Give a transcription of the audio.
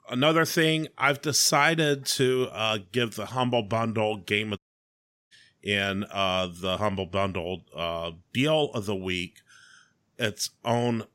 another thing I've decided to uh, give the Humble Bundle Game of and uh, the Humble Bundle uh, Deal of the Week. Its own